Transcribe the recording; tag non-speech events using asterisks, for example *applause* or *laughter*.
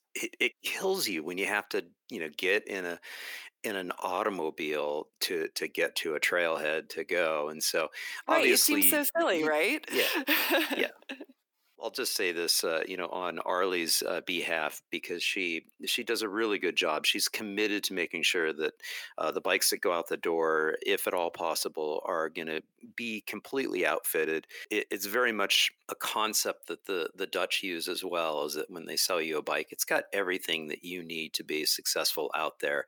it, it kills you when you have to you know get in a in an automobile to to get to a trailhead to go and so obviously right, it seems so silly you, right yeah yeah. *laughs* I'll just say this, uh, you know, on Arlie's uh, behalf because she she does a really good job. She's committed to making sure that uh, the bikes that go out the door, if at all possible, are going to be completely outfitted. It, it's very much a concept that the the Dutch use as well, is that when they sell you a bike, it's got everything that you need to be successful out there.